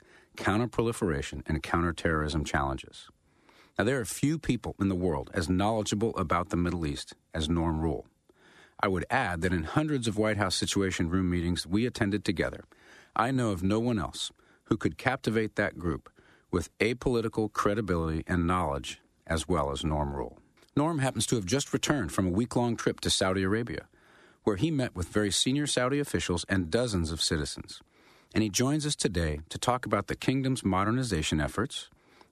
counterproliferation, and counterterrorism challenges. Now, there are few people in the world as knowledgeable about the Middle East as Norm Rule. I would add that in hundreds of White House Situation Room meetings we attended together, I know of no one else who could captivate that group with apolitical credibility and knowledge as well as Norm Rule. Norm happens to have just returned from a week long trip to Saudi Arabia, where he met with very senior Saudi officials and dozens of citizens. And he joins us today to talk about the kingdom's modernization efforts.